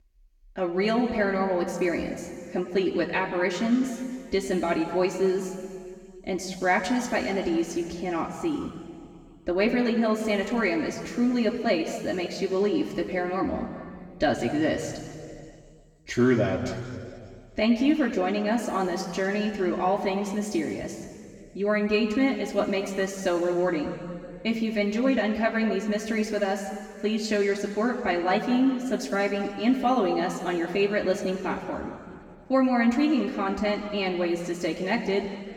a real paranormal experience complete with apparitions Disembodied voices, and scratches by entities you cannot see. The Waverly Hills Sanatorium is truly a place that makes you believe the paranormal does exist. True that. Thank you for joining us on this journey through all things mysterious. Your engagement is what makes this so rewarding. If you've enjoyed uncovering these mysteries with us, please show your support by liking, subscribing, and following us on your favorite listening platform. For more intriguing content and ways to stay connected,